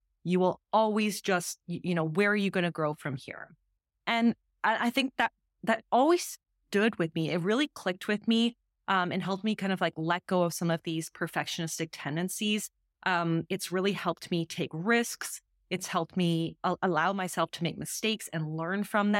You will always just, you know, where are you going to grow from here? And I think that that always stood with me. It really clicked with me um, and helped me kind of like let go of some of these perfectionistic tendencies. Um, it's really helped me take risks. It's helped me a- allow myself to make mistakes and learn from